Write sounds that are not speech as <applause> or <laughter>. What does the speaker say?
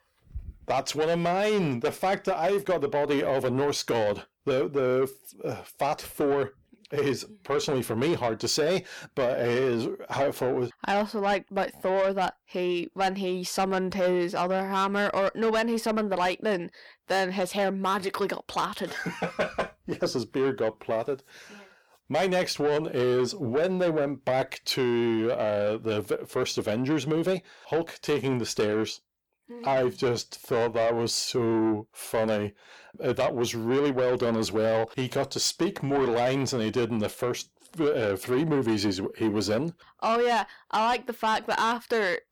That's one of mine. The fact that I've got the body of a Norse god, the the f- uh, fat Thor, is personally for me hard to say. But it is how I thought it was. I also liked about Thor that he, when he summoned his other hammer, or no, when he summoned the lightning, then his hair magically got plaited. <laughs> <laughs> yes, his beard got plaited. Yeah. My next one is when they went back to uh, the first Avengers movie, Hulk taking the stairs. I just thought that was so funny. Uh, that was really well done as well. He got to speak more lines than he did in the first th- uh, three movies he's, he was in. Oh, yeah. I like the fact that after